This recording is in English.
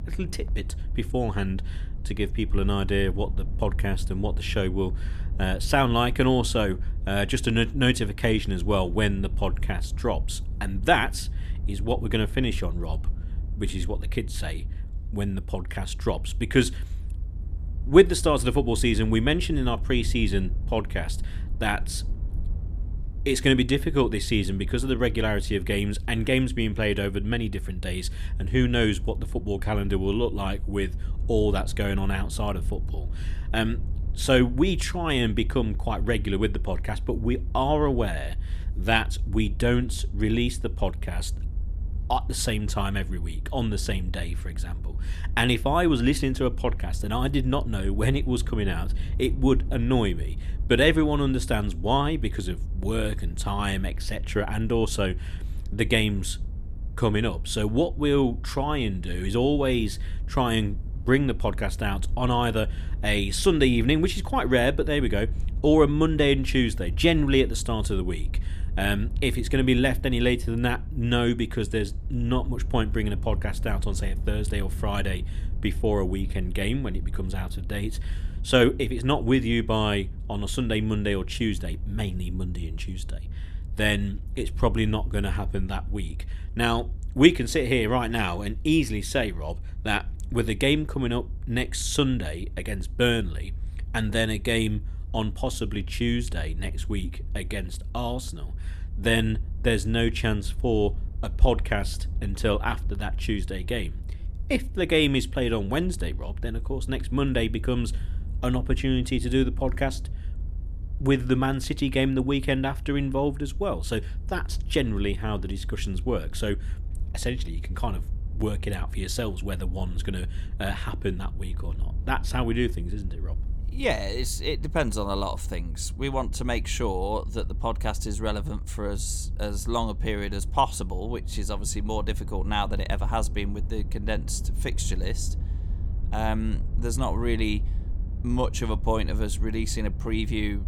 little tidbit beforehand to give people an idea of what the podcast and what the show will uh, sound like. And also uh, just a no- notification as well when the podcast drops. And that is what we're going to finish on, Rob, which is what the kids say when the podcast drops. Because with the start of the football season, we mentioned in our pre season podcast that it's going to be difficult this season because of the regularity of games and games being played over many different days. And who knows what the football calendar will look like with all that's going on outside of football. Um, so we try and become quite regular with the podcast, but we are aware that we don't release the podcast at the same time every week on the same day for example and if i was listening to a podcast and i did not know when it was coming out it would annoy me but everyone understands why because of work and time etc and also the games coming up so what we'll try and do is always try and bring the podcast out on either a sunday evening which is quite rare but there we go or a monday and tuesday generally at the start of the week If it's going to be left any later than that, no, because there's not much point bringing a podcast out on, say, a Thursday or Friday before a weekend game when it becomes out of date. So if it's not with you by on a Sunday, Monday, or Tuesday, mainly Monday and Tuesday, then it's probably not going to happen that week. Now, we can sit here right now and easily say, Rob, that with a game coming up next Sunday against Burnley and then a game. On possibly Tuesday next week against Arsenal, then there's no chance for a podcast until after that Tuesday game. If the game is played on Wednesday, Rob, then of course next Monday becomes an opportunity to do the podcast with the Man City game the weekend after involved as well. So that's generally how the discussions work. So essentially you can kind of work it out for yourselves whether one's going to uh, happen that week or not. That's how we do things, isn't it, Rob? Yeah, it's it depends on a lot of things. We want to make sure that the podcast is relevant for as as long a period as possible, which is obviously more difficult now than it ever has been with the condensed fixture list. Um, there's not really much of a point of us releasing a preview